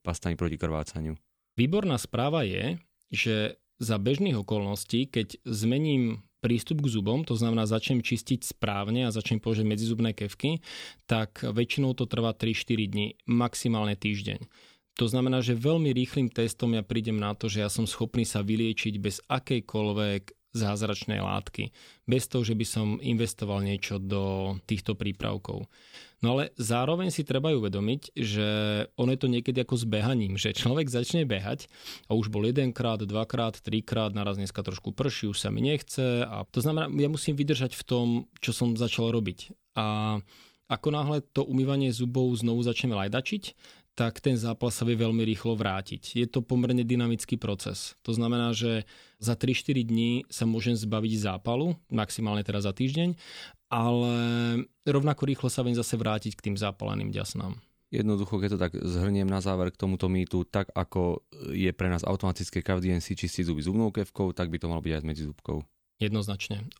pastami proti krvácaniu? Výborná správa je, že za bežných okolností, keď zmením prístup k zubom, to znamená začnem čistiť správne a začnem medzi medzizubné kevky, tak väčšinou to trvá 3-4 dní, maximálne týždeň. To znamená, že veľmi rýchlým testom ja prídem na to, že ja som schopný sa vyliečiť bez akejkoľvek zázračnej látky. Bez toho, že by som investoval niečo do týchto prípravkov. No ale zároveň si treba uvedomiť, že ono je to niekedy ako s behaním. Že človek začne behať a už bol jedenkrát, dvakrát, trikrát, naraz dneska trošku prší, už sa mi nechce. A to znamená, ja musím vydržať v tom, čo som začal robiť. A ako náhle to umývanie zubov znovu začneme lajdačiť, tak ten zápal sa vie veľmi rýchlo vrátiť. Je to pomerne dynamický proces. To znamená, že za 3-4 dní sa môžem zbaviť zápalu, maximálne teraz za týždeň, ale rovnako rýchlo sa viem zase vrátiť k tým zápaleným ďasnám. Jednoducho, keď to tak zhrniem na záver k tomuto mýtu, tak ako je pre nás automatické kardien si čistiť zuby zubnou kevkou, tak by to malo byť aj medzi zubkou. Jednoznačne.